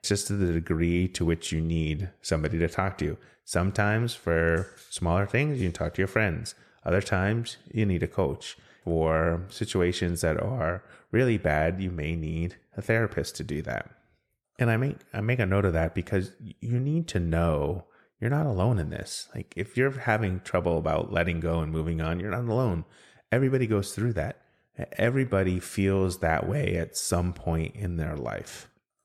just to the degree to which you need somebody to talk to. Sometimes for smaller things, you can talk to your friends. Other times you need a coach. For situations that are really bad, you may need a therapist to do that. And I make I make a note of that because you need to know you're not alone in this. Like, if you're having trouble about letting go and moving on, you're not alone. Everybody goes through that. Everybody feels that way at some point in their life.